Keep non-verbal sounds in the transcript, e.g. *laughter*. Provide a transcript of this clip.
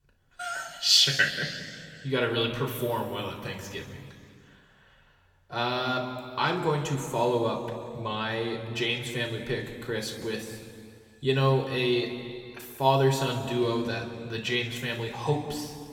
*laughs* sure. You gotta really perform well at Thanksgiving. Uh, I'm going to follow up my James family pick, Chris, with, you know, a father-son duo that the James family hopes